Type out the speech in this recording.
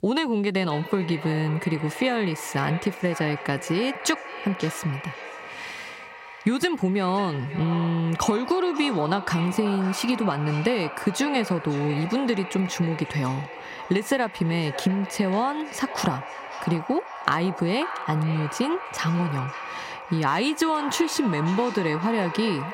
오늘 공개된 u n f u l g i v e n 그리고 'Fearless', a n t i f r e e e 까지쭉 함께했습니다. 요즘 보면, 음, 걸그룹이 워낙 강세인 시기도 맞는데, 그 중에서도 이분들이 좀 주목이 돼요. 레스라핌의 김채원, 사쿠라, 그리고 아이브의 안유진, 장원영. 이 아이즈원 출신 멤버들의 활약이